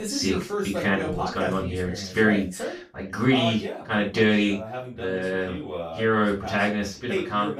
sick, big fan of what's going on here. It's very like gritty, kind of dirty. The hero protagonist, bit of a cunt.